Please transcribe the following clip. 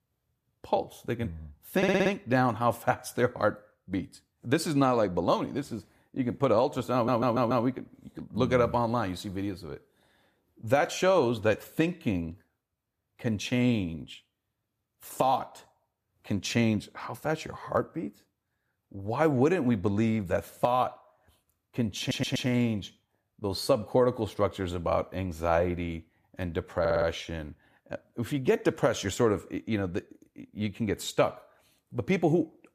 pulse. they can mm-hmm. think down how fast their heart beats. this is not like baloney. this is, you can put an ultrasound. we can, you can look it up online. you see videos of it. that shows that thinking can change. thought can change how fast your heart beats. Why wouldn't we believe that thought can change those subcortical structures about anxiety and depression? If you get depressed, you're sort of, you know, the, you can get stuck. But people who